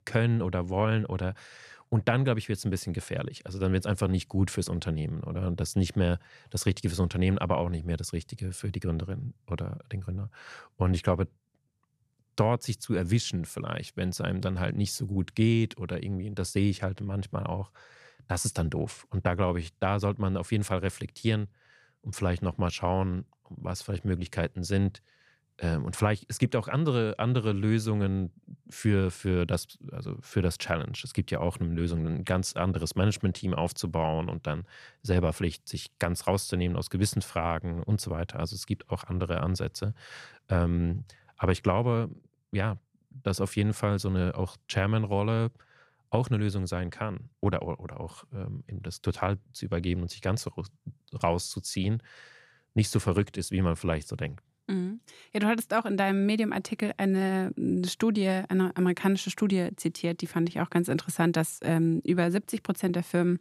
können oder wollen oder, und dann, glaube ich, wird es ein bisschen gefährlich. Also dann wird es einfach nicht gut fürs Unternehmen oder das nicht mehr das Richtige fürs Unternehmen, aber auch nicht mehr das Richtige für die Gründerin oder den Gründer. Und ich glaube, dort sich zu erwischen, vielleicht, wenn es einem dann halt nicht so gut geht oder irgendwie, und das sehe ich halt manchmal auch. Das ist dann doof. Und da glaube ich, da sollte man auf jeden Fall reflektieren und vielleicht noch mal schauen, was vielleicht Möglichkeiten sind. Und vielleicht, es gibt auch andere, andere Lösungen für, für das, also für das Challenge. Es gibt ja auch eine Lösung, ein ganz anderes Management-Team aufzubauen und dann selber Pflicht, sich ganz rauszunehmen aus gewissen Fragen und so weiter. Also es gibt auch andere Ansätze. Aber ich glaube, ja, dass auf jeden Fall so eine auch Chairman-Rolle auch eine Lösung sein kann. Oder, oder auch, eben das total zu übergeben und sich ganz rauszuziehen, nicht so verrückt ist, wie man vielleicht so denkt. Ja, du hattest auch in deinem Medium-Artikel eine Studie, eine amerikanische Studie zitiert, die fand ich auch ganz interessant, dass ähm, über 70 Prozent der Firmen,